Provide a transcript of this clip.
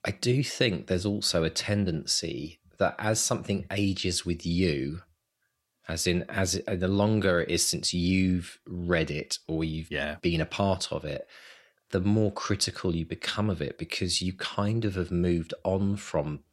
I do think there's also a tendency that as something ages with you, as in as it, the longer it is since you've read it or you've yeah. been a part of it, the more critical you become of it because you kind of have moved on from